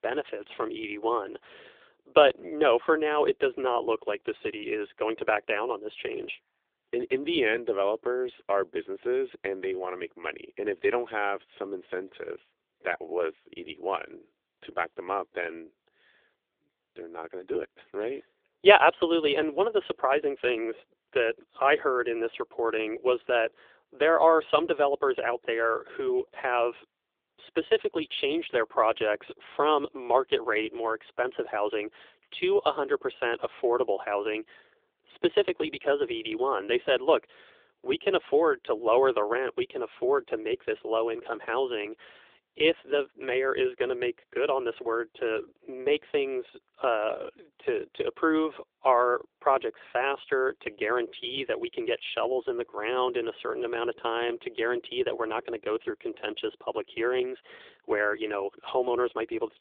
benefits from ED1. But no, for now, it does not look like the city is going to back down on this change. And in the end, developers are businesses and they want to make money. And if they don't have some incentive that was ED1 to back them up, then they're not going to do it, right? Yeah, absolutely. And one of the surprising things that I heard in this reporting was that. There are some developers out there who have specifically changed their projects from market rate, more expensive housing to 100% affordable housing, specifically because of ED1. They said, look, we can afford to lower the rent, we can afford to make this low income housing. If the mayor is going to make good on this word to make things uh, to, to approve our projects faster to guarantee that we can get shovels in the ground in a certain amount of time to guarantee that we're not going to go through contentious public hearings where you know homeowners might be able to